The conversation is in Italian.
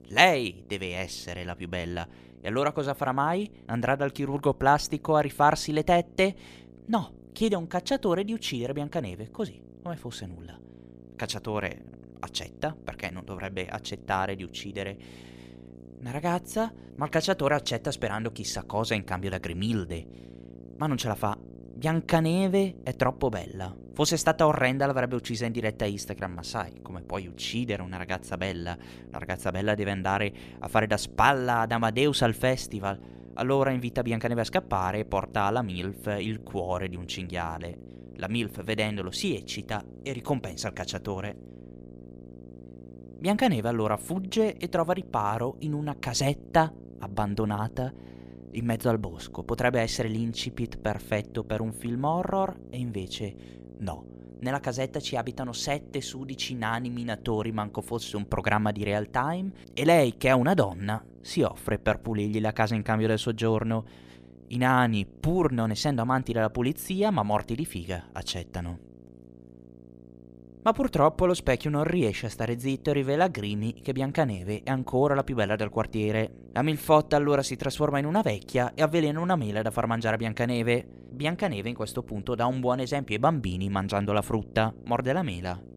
Lei deve essere la più bella! E allora cosa farà mai? Andrà dal chirurgo plastico a rifarsi le tette? No, chiede a un cacciatore di uccidere Biancaneve, così, come fosse nulla. Cacciatore accetta perché non dovrebbe accettare di uccidere. Una ragazza, ma il cacciatore accetta sperando chissà cosa in cambio da Grimilde. Ma non ce la fa, Biancaneve è troppo bella. Fosse stata orrenda, l'avrebbe uccisa in diretta a Instagram. Ma sai come puoi uccidere una ragazza bella? Una ragazza bella deve andare a fare da spalla ad Amadeus al festival. Allora invita Biancaneve a scappare e porta alla MILF il cuore di un cinghiale. La MILF, vedendolo, si eccita e ricompensa il cacciatore. Biancaneve allora fugge e trova riparo in una casetta abbandonata in mezzo al bosco. Potrebbe essere l'incipit perfetto per un film horror? E invece no. Nella casetta ci abitano sette sudici nani minatori, manco fosse un programma di real time. E lei, che è una donna, si offre per pulirgli la casa in cambio del soggiorno. I nani, pur non essendo amanti della pulizia, ma morti di figa, accettano. Ma purtroppo lo specchio non riesce a stare zitto e rivela a Grini che Biancaneve è ancora la più bella del quartiere. La Milfotta allora si trasforma in una vecchia e avvelena una mela da far mangiare a Biancaneve. Biancaneve in questo punto dà un buon esempio ai bambini mangiando la frutta, morde la mela